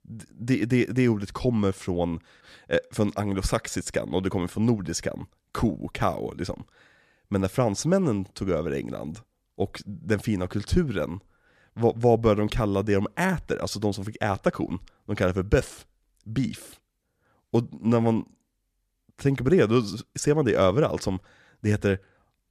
det, det ordet kommer från, eh, från anglosaxiskan och det kommer från nordiskan. Ko, Co, cow liksom. Men när fransmännen tog över England och den fina kulturen, vad, vad började de kalla det de äter, alltså de som fick äta kon? De kallade det för buff, beef. Och när man Tänk på det, då ser man det överallt, som det heter